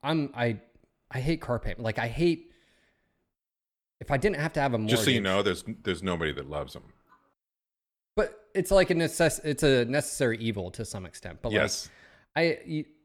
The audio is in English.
I'm I I hate car payment. Like I hate. If I didn't have to have a mortgage, just so you know, there's there's nobody that loves them. But it's like a necessary it's a necessary evil to some extent. But yes, like, I